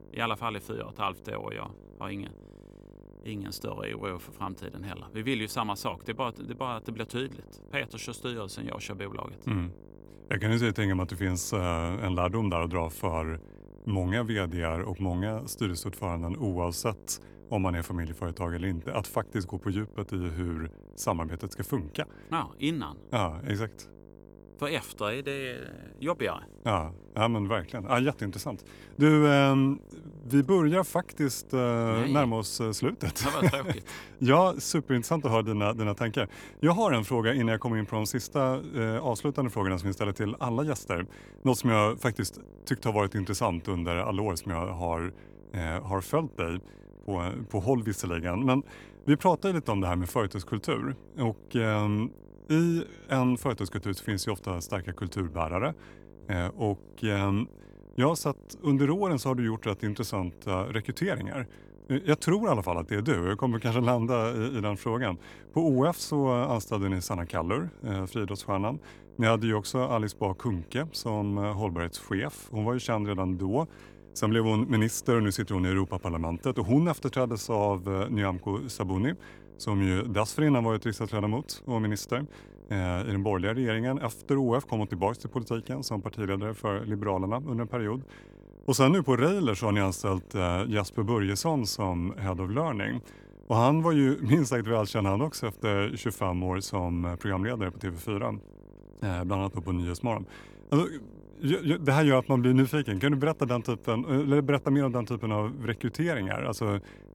I alla fall i fyra och ett halvt år. Jag har ingen... Ingen större oro för framtiden heller. Vi vill ju samma sak. Det är bara att det, bara att det blir tydligt. Peter kör styrelsen, jag kör bolaget. Mm. Jag kan ju tänka om att det finns en lärdom där att dra för många vd och många styrelseordföranden oavsett om man är familjeföretag eller inte. Att faktiskt gå på djupet i hur samarbetet ska funka. Ja, innan. Ja, exakt. För efter är det jobbigare. Ja. Ja, men Verkligen, ah, jätteintressant. Du, eh, vi börjar faktiskt eh, närma oss eh, slutet. ja, superintressant att höra dina, dina tankar. Jag har en fråga innan jag kommer in på de sista eh, avslutande frågorna, som vi ställer till alla gäster. Något som jag faktiskt tyckte har varit intressant under alla år, som jag har, eh, har följt dig, på, på håll visserligen. Men vi pratade lite om det här med företagskultur. Och, eh, I en företagskultur så finns det ofta starka kulturbärare. Och, ja, så att under åren så har du gjort rätt intressanta rekryteringar. Jag tror i alla fall att det är du. Jag kommer kanske att landa i, i den frågan. På OF så anställde ni Sanna Kallur, fridåsstjärnan. Ni hade ju också Alice Bakunke Kuhnke som hållbarhetschef. Hon var ju känd redan då. Sen blev hon minister och nu sitter hon i Europaparlamentet. Och hon efterträddes av Nyamko Sabuni som ju dessförinnan varit emot och minister i den borgerliga regeringen. Efter OF kom hon tillbaka till politiken. som partiledare för Liberalerna under en period. Och sen Nu på Rejler har ni anställt Jasper Börjesson som head of learning. Och Han var ju minst sagt välkänd efter 25 år som programledare på TV4 eh, bland annat då på Nyhetsmorgon. Alltså, det här gör att man blir nyfiken. Kan du berätta, den typen, eller berätta mer om den typen av rekryteringar? Alltså,